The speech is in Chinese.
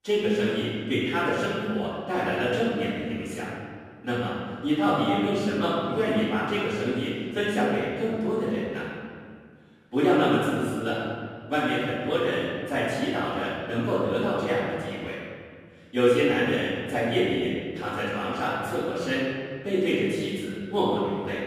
这个生意给他的生活带来了正面的影响。那么，你到底为什么不愿意把这个生意分享给更多的人呢？不要那么自私啊！外面很多人在祈祷着能够得到这样的机会。有些男人在夜里躺在床上，侧过身，背对着妻子，默默流泪